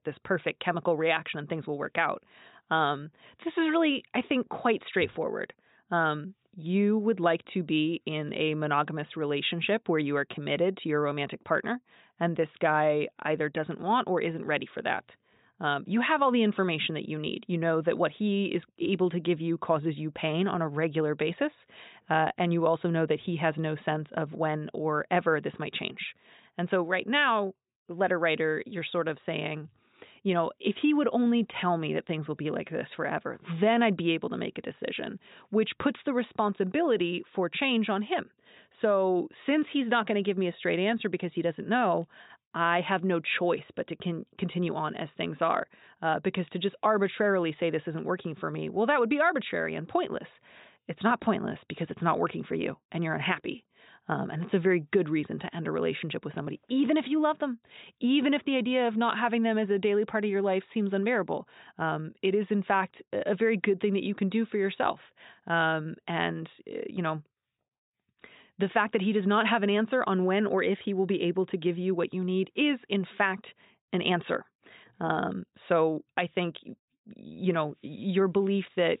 this perfect chemical reaction and things will work out um, this is really i think quite straightforward um, you would like to be in a monogamous relationship where you are committed to your romantic partner and this guy either doesn't want or isn't ready for that um, you have all the information that you need you know that what he is able to give you causes you pain on a regular basis uh, and you also know that he has no sense of when or ever this might change and so right now letter writer you're sort of saying you know if he would only tell me that things will be like this forever then i'd be able to make a decision which puts the responsibility for change on him so since he's not going to give me a straight answer because he doesn't know i have no choice but to con- continue on as things are uh, because to just arbitrarily say this isn't working for me well that would be arbitrary and pointless it's not pointless because it's not working for you and you're unhappy um, and it's a very good reason to end a relationship with somebody even if you love them even if the idea of not having them as a daily part of your life seems unbearable um, it is in fact a very good thing that you can do for yourself um, and you know the fact that he does not have an answer on when or if he will be able to give you what you need is in fact an answer um, so i think you you know your belief that